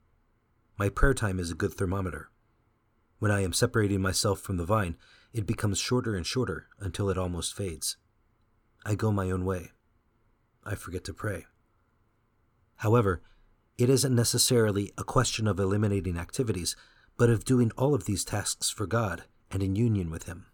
My prayer time is a good thermometer. When I am separating myself from the vine, it becomes shorter and shorter until it almost fades. I go my own way, I forget to pray. However, it isn't necessarily a question of eliminating activities, but of doing all of these tasks for God and in union with Him.